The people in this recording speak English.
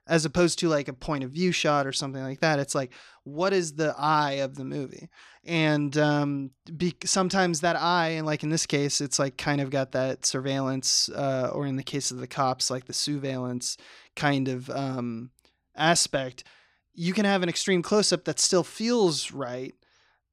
as opposed to like a point of view shot or something like that. It's like, what is the eye of the movie? And um, be, sometimes that eye, and like in this case, it's like kind of got that surveillance, uh, or in the case of the cops, like the surveillance kind of um, aspect. You can have an extreme close-up that still feels right,